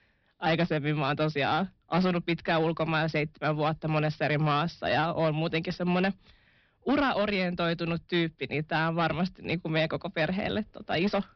aikaisemmin mä oon tosiaan asunut pitkään ulkomailla seitsemän vuotta monessa eri maassa ja on muutenkin semmoinen uraorientoitunut tyyppi, niin tämä on varmasti niin kuin meidän koko perheelle tota iso,